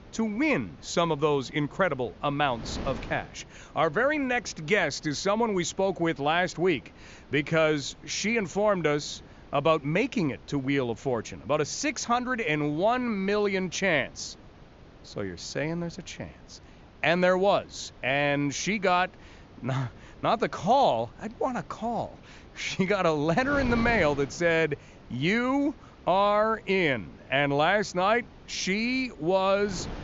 to win some of those incredible amounts of cash? Our very next guest is someone we spoke with last week because she informed us about making it to Wheel of Fortune, about a 601 million chance. So you're saying there's a chance? And there was. And she got not, not the call, I'd want a call. She got a letter in the mail that said, You are in. And last night she was